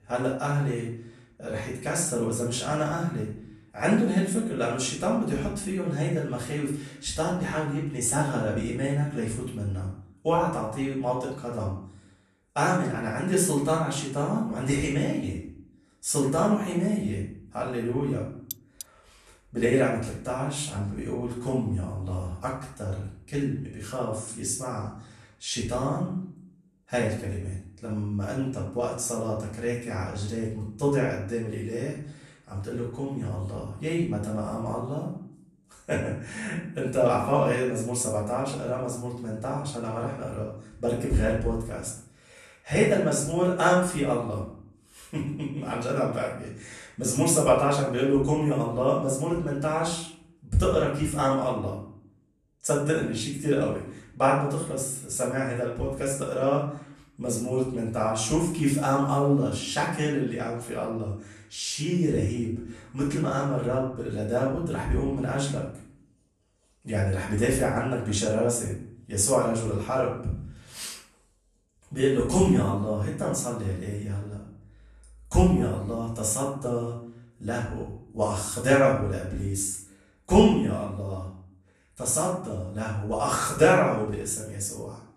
هلا أهلي رح يتكسروا إذا مش أنا أهلي عندهم هي لأنه الشيطان بده يحط فيهم هيدا المخاوف، الشيطان بيحاول يبني ثغرة بإيمانك ليفوت منها، أوعى تعطيه موطئ قدم. آمن أنا عندي سلطان على الشيطان وعندي حماية سلطان وحماية هللويا بلاير عام 13 عم بيقول كم يا الله أكتر كلمة بخاف يسمعها الشيطان هاي الكلمات لما أنت بوقت صلاتك راكع إجراك متضع قدام الإله عم تقول له كم يا الله يي متى ما قام الله انت عفوا هيدا مزمور 17 قراه مزمور 18 هلا ما رح نقرأه بركب غير بودكاست هيدا المزمور قام فيه الله عن جد عم بحكي مزمور 17 عم بيقول له قم يا الله مزمور 18 بتقرا كيف قام الله تصدقني شيء كتير قوي بعد ما تخلص سماع هذا البودكاست تقرا مزمور 18 شوف كيف قام الله الشكل اللي قام في الله شيء رهيب مثل ما قام الرب لداود رح بيقوم من اجلك يعني رح بيدافع عنك بشراسه يسوع رجل الحرب بيقول له قم يا الله هتا نصلي هالايه هلا كم يا الله تصدى له وأخدعه لإبليس كم يا الله تصدى له وأخدعه باسم يسوع